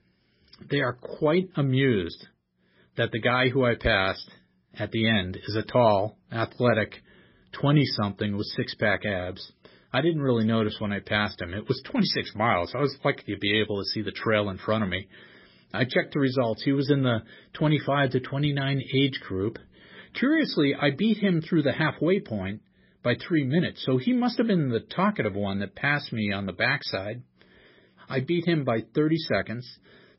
They are quite amused that the guy who I passed at the end is a tall, athletic 20 something with six pack abs. I didn't really notice when I passed him. It was 26 miles. So I was lucky to be able to see the trail in front of me. I checked the results, he was in the 25 to 29 age group. Curiously, I beat him through the halfway point by three minutes, so he must have been the talkative one that passed me on the backside. I beat him by 30 seconds,